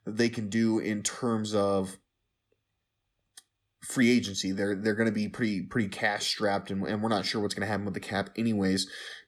that they can do in terms of. Free agency, they're they're going to be pretty pretty cash strapped, and and we're not sure what's going to happen with the cap, anyways,